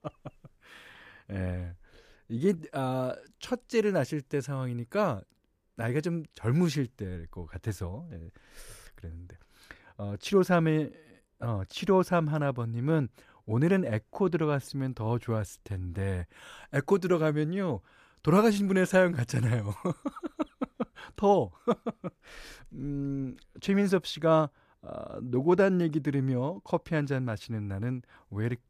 예. 네. 이게, 아, 첫째를 나실 때 상황이니까, 나이가 좀 젊으실 때일 것 같아서, 예, 네. 그랬는데. 어, 753에, 어, 7 5 3 하나 번님은 오늘은 에코 들어갔으면 더 좋았을 텐데 에코 들어가면요 돌아가신 분의 사연 같잖아요. 더 음, 최민섭 씨가 아, 노고단 얘기 들으며 커피 한잔 마시는 나는 왜